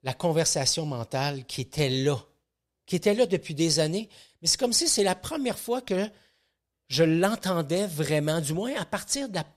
la conversation mentale qui était là, qui était là depuis des années. Mais c'est comme si c'est la première fois que. Je l'entendais vraiment, du moins à partir de la